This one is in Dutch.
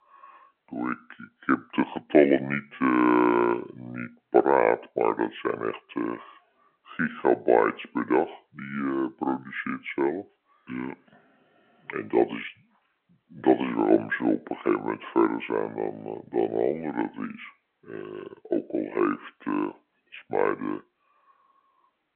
door ik, ik heb de getallen niet, uh, niet paraat, maar dat zijn echt uh, gigabytes per dag die je produceert zelf. Ja. En dat is, dat is waarom ze op een gegeven moment verder zijn dan, dan anderen dat is. Uh, ook al heeft uh, volgens mij de,